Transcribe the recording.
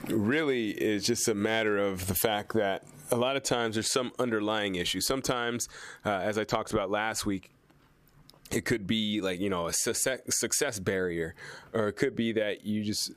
really is just a matter of the fact that a lot of times there's some underlying issue. Sometimes, uh, as I talked about last week, it could be like you know a success barrier, or it could be that you just